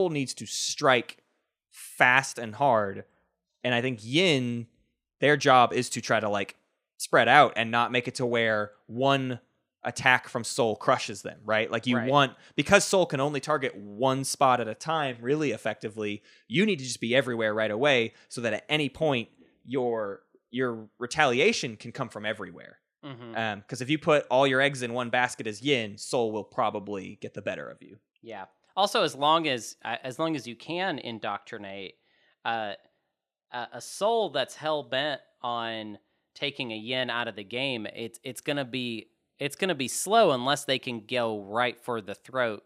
needs to strike fast and hard and i think yin their job is to try to like spread out and not make it to where one attack from soul crushes them right like you right. want because soul can only target one spot at a time really effectively you need to just be everywhere right away so that at any point your your retaliation can come from everywhere because mm-hmm. um, if you put all your eggs in one basket as Yin, Soul will probably get the better of you. Yeah. Also, as long as as long as you can indoctrinate uh, a soul that's hell bent on taking a Yin out of the game, it's it's gonna be it's gonna be slow unless they can go right for the throat,